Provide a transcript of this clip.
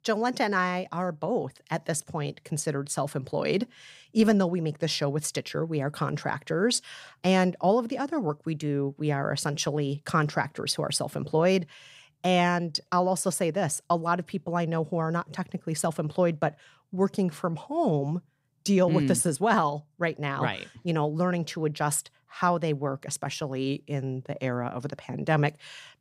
yeah. Jolenta and I are both at this point considered self-employed. Even though we make the show with Stitcher, we are contractors. And all of the other work we do, we are essentially contractors who are self-employed. And I'll also say this a lot of people I know who are not technically self employed, but working from home deal mm. with this as well right now. Right. You know, learning to adjust how they work, especially in the era of the pandemic,